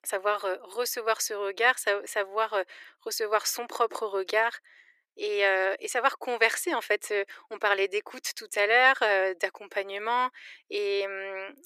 savoir euh, recevoir ce regard, savoir euh, recevoir son propre regard et, euh, et savoir converser. En fait, on parlait d'écoute tout à l'heure, euh, d'accompagnement, et euh,